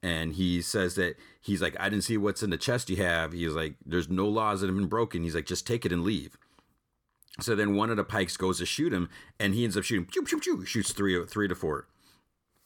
And he says that he's like, I didn't see what's in the chest you have. He's like, there's no laws that have been broken. He's like, just take it and leave. So then one of the pikes goes to shoot him and he ends up shooting, shoots three, three to four.